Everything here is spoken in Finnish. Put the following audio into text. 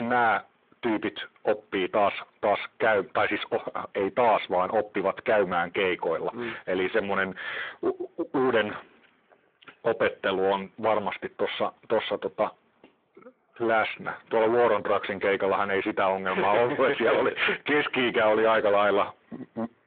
nämä tyypit oppii taas, taas käy, tai siis, oh, äh, ei taas vaan oppivat käymään keikoilla. Mm. Eli semmoinen u- uuden opettelu on varmasti tuossa tossa, tota, läsnä. Tuolla Warren Draxin hän ei sitä ongelmaa ollut, että siellä oli keski oli aika lailla